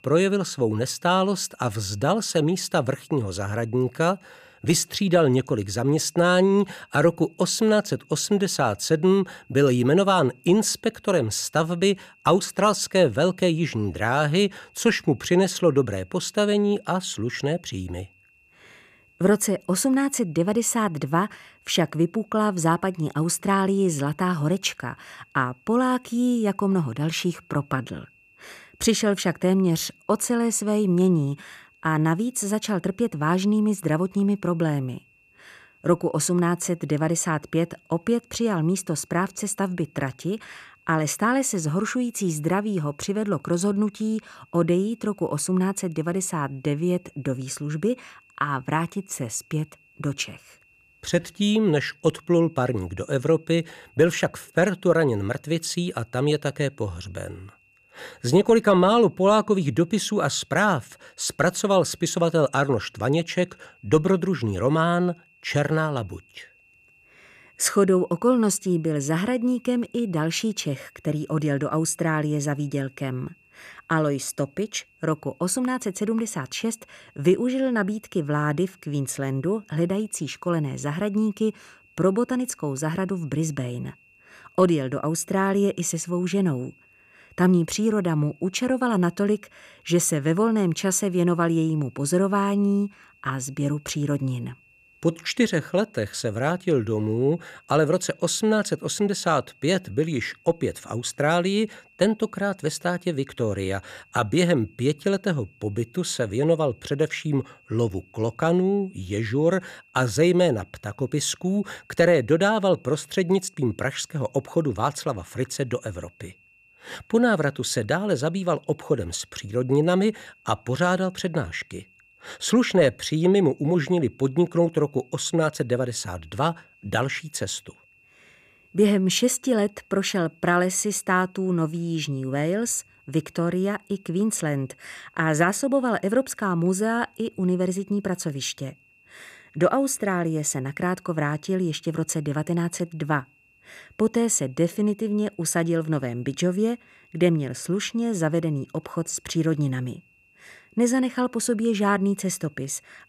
projevil svou nestálost a vzdal se místa vrchního zahradníka, vystřídal několik zaměstnání a roku 1887 byl jmenován inspektorem stavby australské Velké Jižní dráhy, což mu přineslo dobré postavení a slušné příjmy. V roce 1892 však vypukla v západní Austrálii zlatá horečka a Polák ji jako mnoho dalších propadl. Přišel však téměř o celé své mění a navíc začal trpět vážnými zdravotními problémy. Roku 1895 opět přijal místo správce stavby trati, ale stále se zhoršující zdraví ho přivedlo k rozhodnutí odejít roku 1899 do výslužby a vrátit se zpět do Čech. Předtím, než odplul parník do Evropy, byl však v Pertu raněn mrtvicí a tam je také pohřben. Z několika málo polákových dopisů a zpráv zpracoval spisovatel Arno Štvaněček dobrodružný román Černá labuť. S chodou okolností byl zahradníkem i další Čech, který odjel do Austrálie za výdělkem. Aloj Stopič, roku 1876, využil nabídky vlády v Queenslandu, hledající školené zahradníky pro botanickou zahradu v Brisbane. Odjel do Austrálie i se svou ženou. Tamní příroda mu učarovala natolik, že se ve volném čase věnoval jejímu pozorování a sběru přírodnin. Po čtyřech letech se vrátil domů, ale v roce 1885 byl již opět v Austrálii, tentokrát ve státě Victoria a během pětiletého pobytu se věnoval především lovu klokanů, ježur a zejména ptakopisků, které dodával prostřednictvím pražského obchodu Václava Frice do Evropy. Po návratu se dále zabýval obchodem s přírodninami a pořádal přednášky. Slušné příjmy mu umožnili podniknout roku 1892 další cestu. Během šesti let prošel pralesy států Nový Jižní Wales, Victoria i Queensland a zásoboval Evropská muzea i univerzitní pracoviště. Do Austrálie se nakrátko vrátil ještě v roce 1902. Poté se definitivně usadil v Novém Byčově, kde měl slušně zavedený obchod s přírodninami. Nezanechal po sobě žádný cestopis